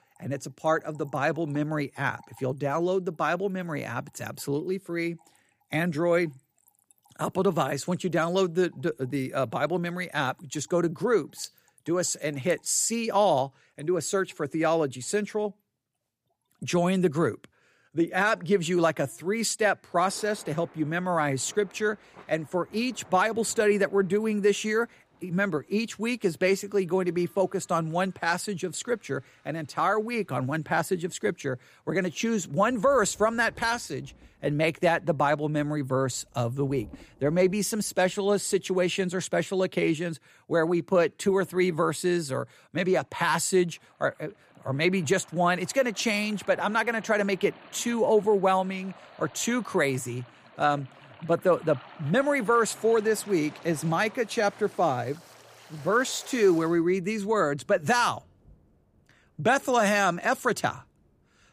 and it's a part of the Bible memory app. If you'll download the Bible memory app, it's absolutely free. Android, Apple device. Once you download the, the, the uh, Bible memory app, just go to groups, do us and hit see all and do a search for Theology Central. Join the group. The app gives you like a three step process to help you memorize scripture. And for each Bible study that we're doing this year, Remember, each week is basically going to be focused on one passage of scripture. An entire week on one passage of scripture. We're going to choose one verse from that passage and make that the Bible memory verse of the week. There may be some specialist situations or special occasions where we put two or three verses, or maybe a passage, or or maybe just one. It's going to change, but I'm not going to try to make it too overwhelming or too crazy. Um, but the, the memory verse for this week is micah chapter 5 verse 2 where we read these words but thou bethlehem ephratah